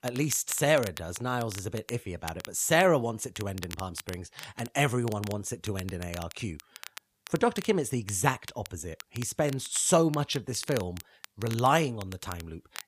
At least Sarah does. Niles is a bit iffy about it, but Sarah wants it to end in Palm Springs, and everyone wants it to end in ARQ. For Dr. Kim, it's the exact opposite. He spends so much of this film relying on the time loop,